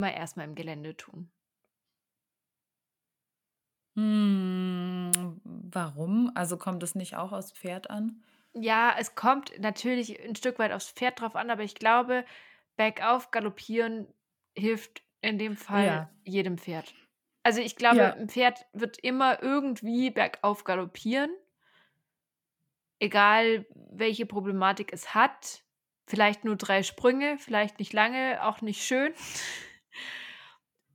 erstmal im Gelände tun. Hm, warum? Also kommt es nicht auch aufs Pferd an? Ja, es kommt natürlich ein Stück weit aufs Pferd drauf an, aber ich glaube, bergauf galoppieren hilft in dem Fall ja. jedem Pferd. Also, ich glaube, ja. ein Pferd wird immer irgendwie bergauf galoppieren. Egal, welche Problematik es hat. Vielleicht nur drei Sprünge, vielleicht nicht lange, auch nicht schön.